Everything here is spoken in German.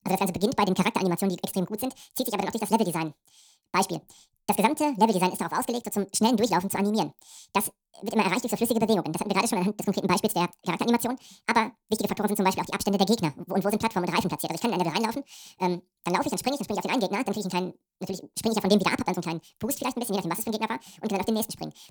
Also das Ganze beginnt bei den Charakteranimationen, die extrem gut sind, zieht sich aber dann auch durch das Leveldesign. Beispiel. Das gesamte Leveldesign ist darauf ausgelegt, so zum schnellen Durchlaufen zu animieren. Das wird immer erreicht durch so flüssige Bewegungen. Das hatten wir gerade schon anhand des konkreten Beispiels der Charakteranimation. Aber wichtige Faktoren sind zum Beispiel auch die Abstände der Gegner. Wo und wo sind Plattformen und Reifen platziert? Also ich kann in ein Level reinlaufen. Ähm, dann laufe ich, dann springe ich, dann springe ich auf den einen Gegner, dann kriege ich einen kleinen, natürlich springe ich ja von dem wieder ab, habe dann so einen kleinen Boost vielleicht ein bisschen, je nachdem, was es für ein Gegner war, und kann dann auf den nächsten springen.